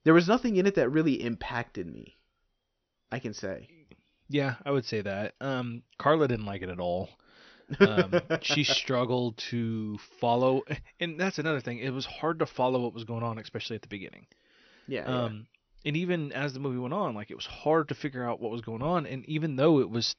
there was nothing in it that really impacted me. I can say, yeah, I would say that um Carla didn't like it at all um, she struggled to follow and that's another thing it was hard to follow what was going on, especially at the beginning, yeah, um. Yeah and even as the movie went on like it was hard to figure out what was going on and even though it was